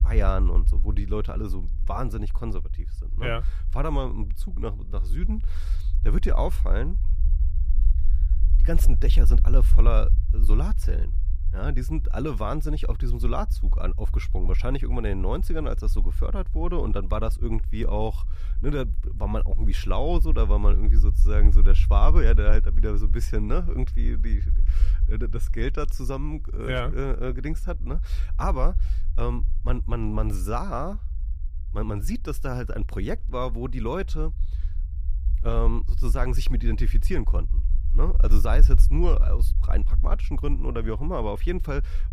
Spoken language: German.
Bayern und so, wo die Leute alle so wahnsinnig konservativ sind. Ne? Ja. Fahr da mal im Zug nach, nach Süden, da wird dir auffallen, die ganzen Dächer sind alle voller Solarzellen ja die sind alle wahnsinnig auf diesem solarzug an, aufgesprungen wahrscheinlich irgendwann in den 90ern als das so gefördert wurde und dann war das irgendwie auch ne da war man auch irgendwie schlau so oder war man irgendwie sozusagen so der schwabe ja der halt da wieder so ein bisschen ne irgendwie die das geld da zusammen äh, ja. äh, gedingst hat ne? aber ähm, man, man, man sah man man sieht dass da halt ein projekt war wo die leute ähm, sozusagen sich mit identifizieren konnten Ne? Also sei es jetzt nur aus rein pragmatischen Gründen oder wie auch immer, aber auf jeden Fall